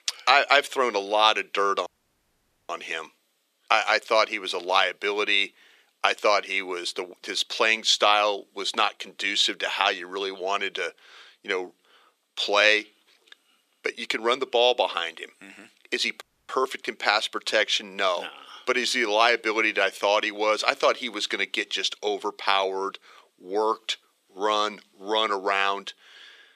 I've thrown a lot of dirt on him. I, I thought he was a liability. I thought he was the his playing style was not conducive to how you really wanted to, you know, play. But you can run the ball behind him. Mm-hmm. Is he perfect in pass protection? No. Nah. But is he a liability that I thought he was? I thought he was going to get just overpowered, worked, run, run around.